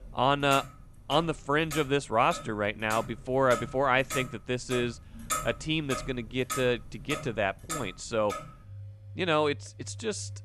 on uh, on the fringe of this roster right now before uh, before I think that this is a team that's going to get to, to get to that point. So you know, it's it's just.